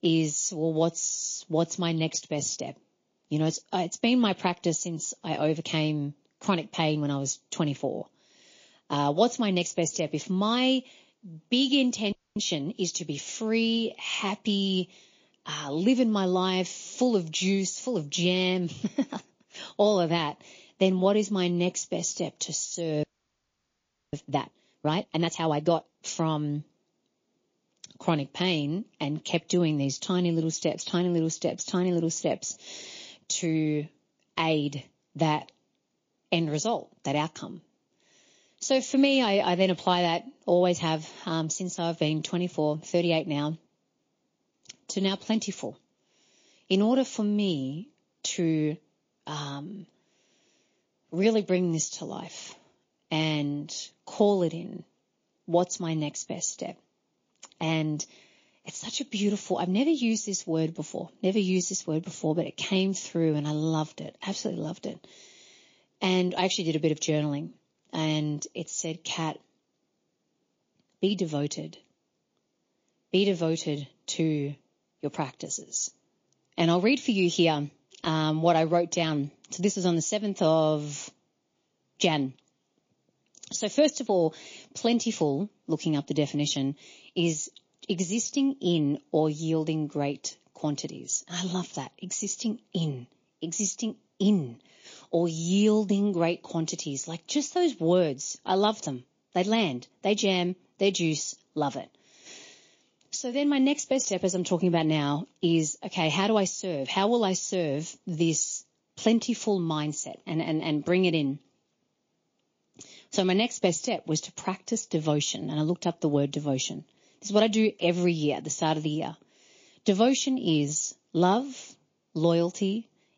is well, what's what's my next best step? You know, it's, it's been my practice since I overcame chronic pain when I was twenty four. Uh, what's my next best step if my big intention is to be free, happy? Uh, living my life full of juice, full of jam, all of that, then what is my next best step to serve that? Right? And that's how I got from chronic pain and kept doing these tiny little steps, tiny little steps, tiny little steps to aid that end result, that outcome. So for me, I, I then apply that, always have um, since I've been 24, 38 now. Are now plentiful in order for me to um, really bring this to life and call it in what's my next best step and it's such a beautiful i've never used this word before never used this word before but it came through and i loved it absolutely loved it and i actually did a bit of journaling and it said cat be devoted be devoted to your practices and i'll read for you here um, what i wrote down so this was on the 7th of jan so first of all plentiful looking up the definition is existing in or yielding great quantities i love that existing in existing in or yielding great quantities like just those words i love them they land they jam they juice love it so, then my next best step, as I'm talking about now, is okay, how do I serve? How will I serve this plentiful mindset and, and, and bring it in? So, my next best step was to practice devotion. And I looked up the word devotion. This is what I do every year at the start of the year. Devotion is love, loyalty,